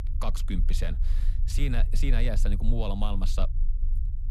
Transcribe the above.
20-vuotiaan. Siinä, siinä iässä niin kuin muualla maailmassa